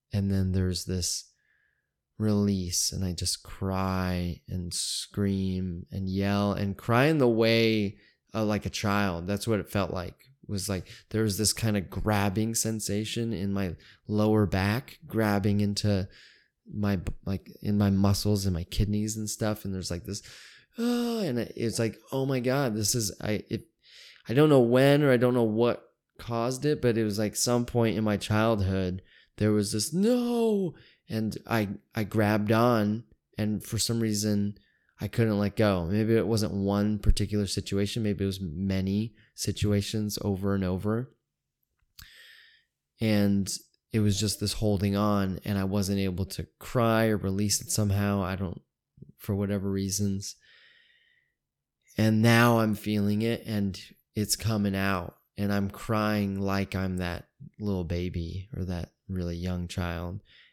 and then there's this release, and I just cry and scream and yell and cry in the way of like a child. That's what it felt like. It was like there was this kind of grabbing sensation in my lower back, grabbing into my like in my muscles and my kidneys and stuff. And there's like this, oh, and it's like oh my god, this is I it. I don't know when or I don't know what caused it, but it was like some point in my childhood there was this no and I I grabbed on and for some reason I couldn't let go. Maybe it wasn't one particular situation, maybe it was many situations over and over. And it was just this holding on and I wasn't able to cry or release it somehow. I don't for whatever reasons. And now I'm feeling it and it's coming out and i'm crying like i'm that little baby or that really young child